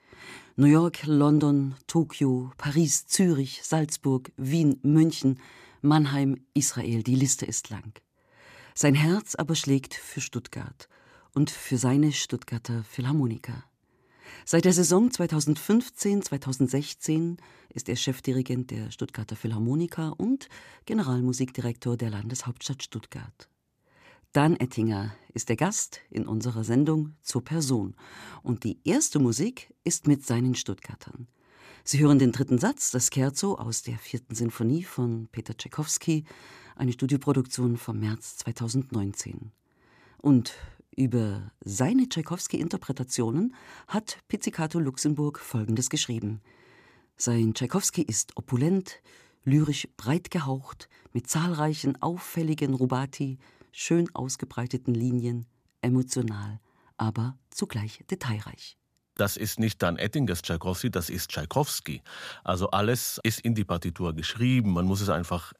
New York, London, Tokio, Paris, Zürich, Salzburg, Wien, München, Mannheim, Israel, die Liste ist lang. Sein Herz aber schlägt für Stuttgart und für seine Stuttgarter Philharmonika. Seit der Saison 2015, 2016 ist er Chefdirigent der Stuttgarter Philharmonika und Generalmusikdirektor der Landeshauptstadt Stuttgart. Dan Ettinger ist der Gast in unserer Sendung zur Person und die erste Musik ist mit seinen Stuttgartern. Sie hören den dritten Satz, das Scherzo aus der vierten Sinfonie von Peter Tchaikovsky, eine Studioproduktion vom März 2019. Und über seine Tchaikovsky-Interpretationen hat Pizzicato Luxemburg Folgendes geschrieben. Sein Tchaikovsky ist opulent, lyrisch breit gehaucht, mit zahlreichen auffälligen Rubati, Schön ausgebreiteten Linien, emotional, aber zugleich detailreich. Das ist nicht dann Ettinger's Tchaikovsky, das ist Tschaikowski. Also alles ist in die Partitur geschrieben. Man muss es einfach